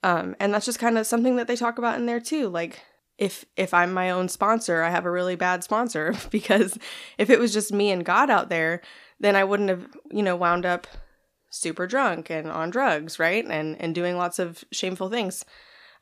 Um, and that's just kind of something that they talk about in there too like if if i'm my own sponsor i have a really bad sponsor because if it was just me and god out there then i wouldn't have you know wound up super drunk and on drugs right and and doing lots of shameful things